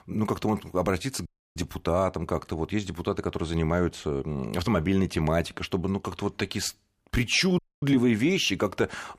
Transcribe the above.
ну, как-то вот, обратиться к депутатам, как-то вот есть депутаты, которые занимаются занимаются автомобильной тематикой, чтобы ну, как-то вот такие причудливые вещи как-то